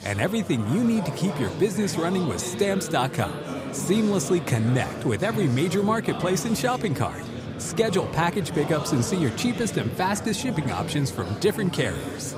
and everything you need to keep your business running with Stamps.com seamlessly connect with every major marketplace and shopping cart. Schedule package pickups and see your cheapest and fastest shipping options from different carriers,